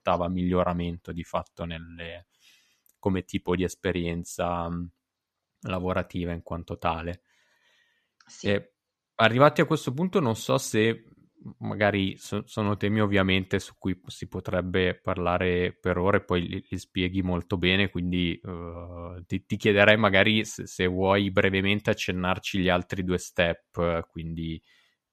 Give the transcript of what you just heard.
miglioramento di fatto nelle, come tipo di esperienza. Lavorativa in quanto tale. Sì. E, arrivati a questo punto, non so se, magari, so, sono temi ovviamente su cui si potrebbe parlare per ore, poi li, li spieghi molto bene, quindi uh, ti, ti chiederei magari se, se vuoi brevemente accennarci gli altri due step, quindi mh,